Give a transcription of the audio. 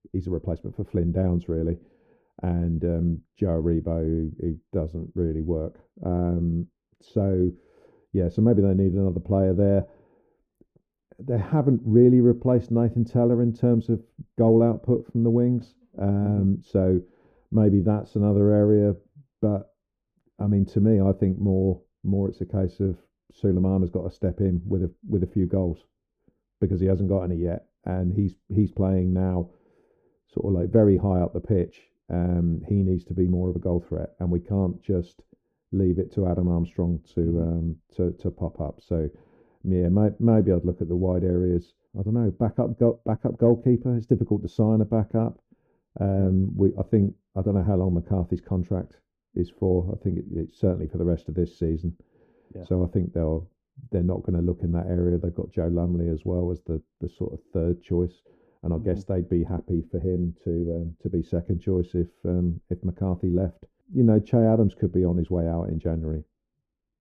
a replacement for Flynn Downs, really, and um, Joe Rebo, who, who doesn't really work. Um, so yeah, so maybe they need another player there. They haven't really replaced Nathan Teller in terms of goal output from the wings, um, so maybe that's another area. But I mean, to me, I think more, more it's a case of Suleiman has got to step in with a with a few goals because he hasn't got any yet, and he's he's playing now, sort of like very high up the pitch. He needs to be more of a goal threat, and we can't just leave it to Adam Armstrong to um, to, to pop up. So. Yeah, maybe I'd look at the wide areas. I don't know backup goal, up goalkeeper. It's difficult to sign a backup. Um, we, I think, I don't know how long McCarthy's contract is for. I think it, it's certainly for the rest of this season. Yeah. So I think they're they're not going to look in that area. They've got Joe Lumley as well as the, the sort of third choice. And I mm-hmm. guess they'd be happy for him to uh, to be second choice if um, if McCarthy left. You know, Che Adams could be on his way out in January.